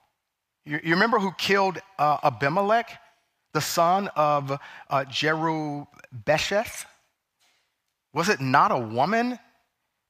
You, you remember who killed uh, Abimelech, the son of uh, jeru, besheth was it not a woman